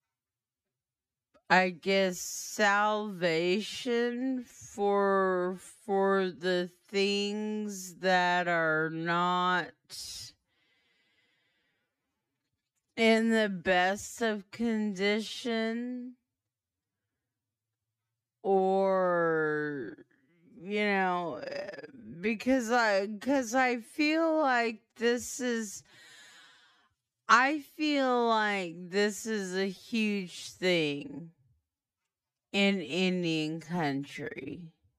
I guess salvation for for the things that are not in the best of condition? or you know, because I because I feel like this is, I feel like this is a huge thing. In Indian country.